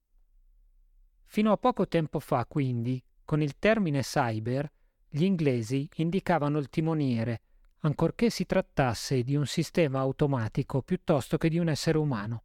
Fino a poco tempo fa, quindi, con il termine cyber. Gli inglesi indicavano il timoniere, ancorché si trattasse di un sistema automatico piuttosto che di un essere umano.